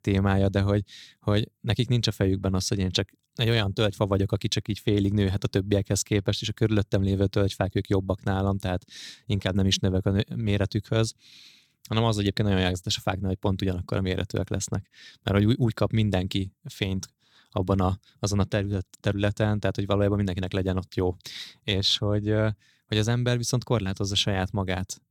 témája, de hogy, hogy nekik nincs a fejükben az, hogy én csak egy olyan töltfa vagyok, aki csak így félig nőhet a többiekhez képest, és a körülöttem lévő tölgyfák ők jobbak nálam, tehát inkább nem is növek a, nö- a méretükhöz hanem az hogy egyébként nagyon jelzetes a fáknál, hogy pont ugyanakkor a méretőek lesznek. Mert hogy ú, úgy kap mindenki fényt abban a, azon a területen, tehát hogy valójában mindenkinek legyen ott jó. És hogy hogy az ember viszont korlátozza saját magát,